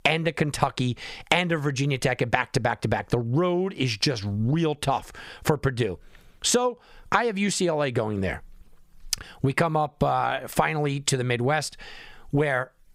and a Kentucky and a Virginia Tech and back to back to back. The road is just real tough for Purdue. So I have UCLA going there. We come up uh, finally to the Midwest, where